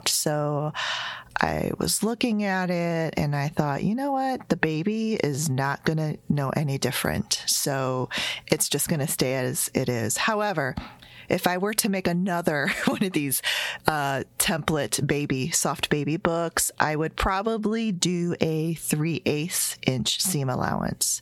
So. I was looking at it, and I thought, you know what, the baby is not gonna know any different, so it's just gonna stay as it is. However, if I were to make another one of these uh, template baby soft baby books, I would probably do a three-eighths inch seam allowance.